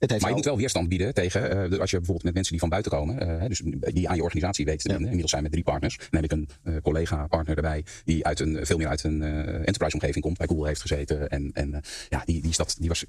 het heeft maar je moet open. wel weerstand bieden tegen... Uh, als je bijvoorbeeld met mensen die van buiten komen... Uh, dus die je aan je organisatie weet te ja. binden. Inmiddels zijn we met drie partners. Dan heb ik een uh, collega-partner daarbij... Die uit een, veel meer uit een uh, enterprise-omgeving komt, bij Google heeft gezeten. En, en uh, ja, die, die, is dat, die was